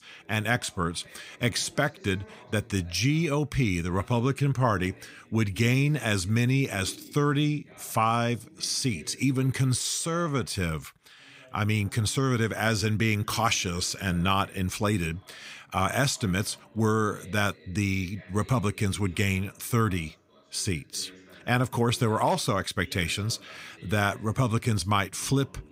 and experts expected that the g o p the republican party would gain as many as thirty five seats even conservative i mean conservative as in being cautious and not inflated uh, estimates were that the republicans would gain 30 seats and of course there were also expectations that republicans might flip